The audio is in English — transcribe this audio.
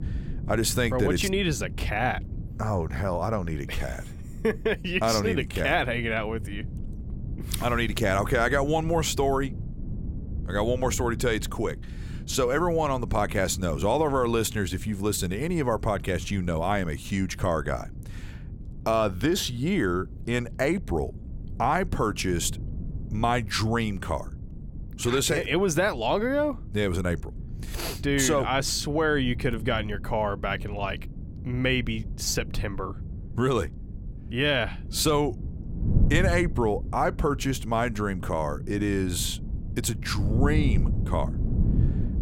i just think Bro, that what it's, you need is a cat oh hell i don't need a cat you i don't need, need a cat, cat hanging out with you i don't need a cat okay i got one more story I got one more story to tell you. It's quick. So, everyone on the podcast knows, all of our listeners, if you've listened to any of our podcasts, you know I am a huge car guy. Uh, this year in April, I purchased my dream car. So, this, it, it was that long ago? Yeah, it was in April. Dude, so, I swear you could have gotten your car back in like maybe September. Really? Yeah. So, in April, I purchased my dream car. It is. It's a dream car,